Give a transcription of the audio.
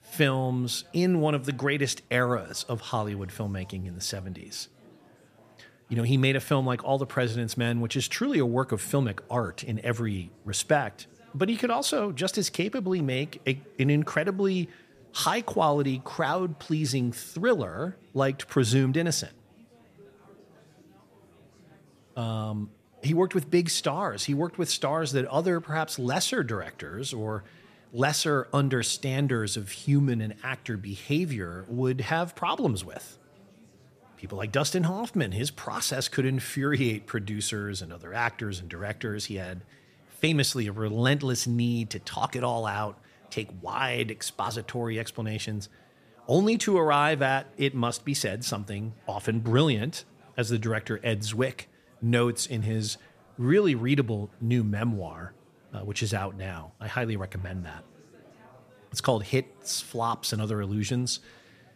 films in one of the greatest eras of Hollywood filmmaking in the 70s. You know, he made a film like All the President's Men, which is truly a work of filmic art in every respect. But he could also just as capably make a, an incredibly high quality, crowd pleasing thriller like Presumed Innocent. Um, he worked with big stars. He worked with stars that other, perhaps lesser directors or lesser understanders of human and actor behavior would have problems with. People like Dustin Hoffman, his process could infuriate producers and other actors and directors. He had Famously, a relentless need to talk it all out, take wide expository explanations, only to arrive at, it must be said, something often brilliant, as the director Ed Zwick notes in his really readable new memoir, uh, which is out now. I highly recommend that. It's called Hits, Flops, and Other Illusions.